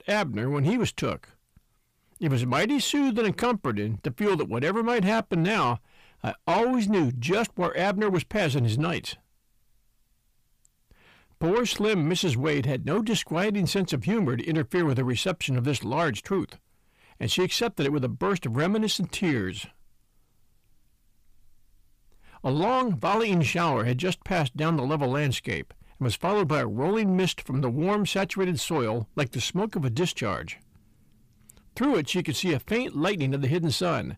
Abner when he was took. It was mighty soothing and comforting to feel that whatever might happen now." I always knew just where Abner was passing his nights. Poor, slim Mrs. Wade had no disquieting sense of humor to interfere with the reception of this large truth, and she accepted it with a burst of reminiscent tears. A long volleying shower had just passed down the level landscape and was followed by a rolling mist from the warm, saturated soil, like the smoke of a discharge. Through it, she could see a faint lightning of the hidden sun.